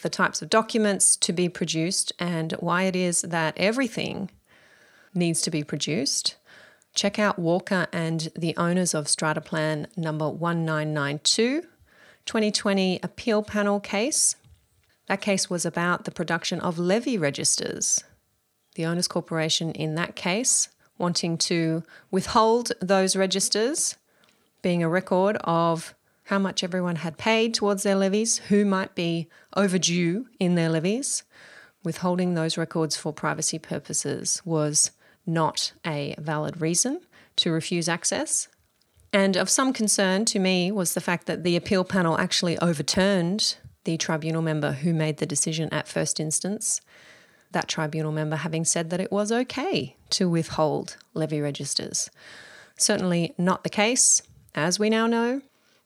the types of documents to be produced and why it is that everything needs to be produced. Check out Walker and the owners of Strata Plan number 1992, 2020 Appeal Panel case. That case was about the production of levy registers. The owners' corporation in that case wanting to withhold those registers, being a record of how much everyone had paid towards their levies who might be overdue in their levies withholding those records for privacy purposes was not a valid reason to refuse access and of some concern to me was the fact that the appeal panel actually overturned the tribunal member who made the decision at first instance that tribunal member having said that it was okay to withhold levy registers certainly not the case as we now know